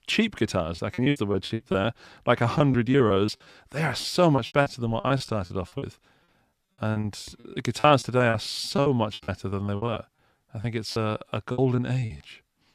cheap guitars, I can use the word cheap there, like 100 euros, they are so much better than what I started off with. And the guitars today are so much better than they were. I think it's a, a golden age.